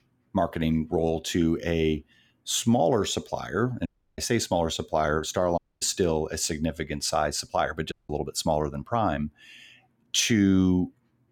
marketing role to a smaller supplier? And I say smaller supplier, Starline is still a significant size supplier, but just little bit smaller than Prime. To